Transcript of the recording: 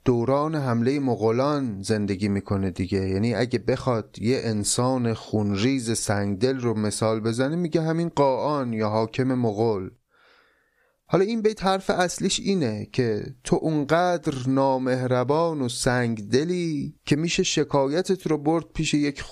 دوران حمله مغلان زندگی میکنه دیگه یعنی اگه بخواد یه انسان خونریز سنگدل رو مثال بزنه میگه همین قاان یا حاکم مغل حالا این بیت حرف اصلیش اینه که تو اونقدر نامهربان و سنگدلی که میشه شکایتت رو برد پیش یک